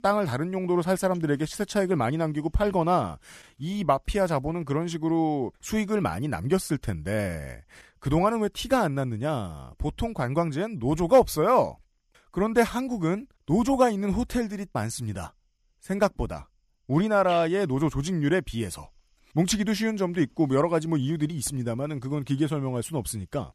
다른 용도로 살 사람들에게 시세 차익을 많이 남기고 팔거나 이 마피아 자본은 그런 식으로 수익을 많이 남겼을 텐데 그동안은 왜 티가 안 났느냐. 보통 관광지엔 노조가 없어요. 그런데 한국은 노조가 있는 호텔들이 많습니다. 생각보다 우리나라의 노조 조직률에 비해서 뭉치기도 쉬운 점도 있고 여러 가지 뭐 이유들이 있습니다만은 그건 기계 설명할 순 없으니까